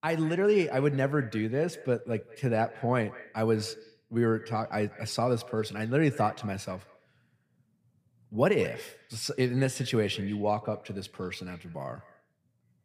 I literally, I would never do this, but like to that point, I was, we were talking I saw this person. I literally thought to myself, what if in this situation you walk up to this person at the bar